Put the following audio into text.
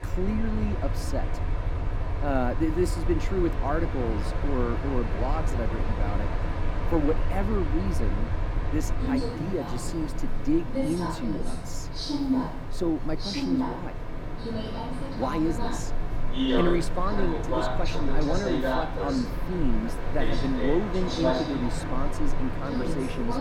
clearly upset. Uh, th- this has been true with articles or, or blogs that I've written about it. For whatever reason, this idea just seems to dig into us. So, my question is why? Why is this? In responding to this question, I want to reflect on the themes that have been woven into the responses and conversations